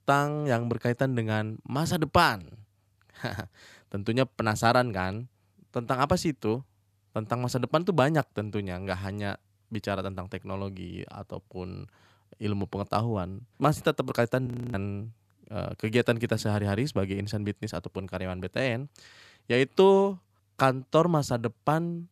yang berkaitan dengan masa depan Tentunya penasaran kan tentang apa sih itu Tentang masa depan tuh banyak tentunya nggak hanya bicara tentang teknologi ataupun ilmu pengetahuan Masih tetap berkaitan dengan kegiatan kita sehari-hari sebagai insan bisnis ataupun karyawan BTN Yaitu kantor masa depan